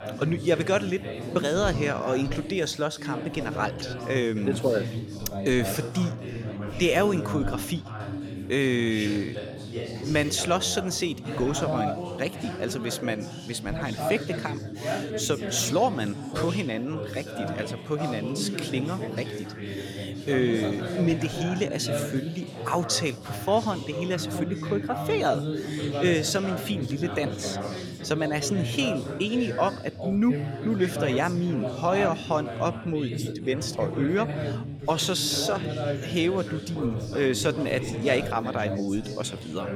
og nu, jeg vil gøre det lidt bredere her, og inkludere slåskampe generelt. Øh, det tror jeg er fint. Øh, fordi det er jo en kolografi. Øh, man slås sådan set i gåserøgen rigtigt, altså hvis man hvis man har en fægtekamp, så slår man på hinanden rigtigt, altså på hinandens klinger rigtigt. Øh, men det hele er selvfølgelig aftalt på forhånd, det hele er selvfølgelig koreograferet øh, som en fin lille dans. Så man er sådan helt enig om, at nu nu løfter jeg min højre hånd op mod dit venstre øre, og så så hæver du din, øh, sådan at jeg ikke rammer dig i hovedet osv.